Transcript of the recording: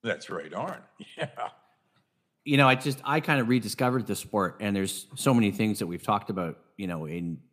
That's right, darn. Yeah, you know, I just I kind of rediscovered the sport, and there's so many things that we've talked about. You know, in